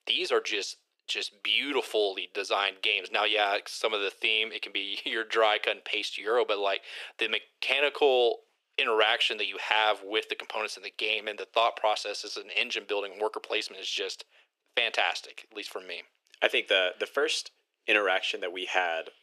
these are just just beautifully designed games. Now, yeah, some of the theme it can be your dry cut and paste euro, but like the mechanical interaction that you have with the components in the game and the thought processes and engine building and worker placement is just fantastic, at least for me. I think the the first interaction that we had